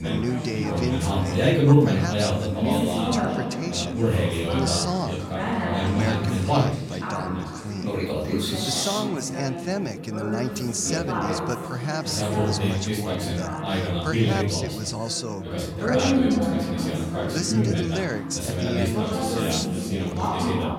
A new day of infamy, or perhaps a new interpretation on the song, American Pie by Don McLean. The song was anthemic in the 1970s, but perhaps it was much more than that. Perhaps it was also prescient. Listen to the lyrics at the end of the verse four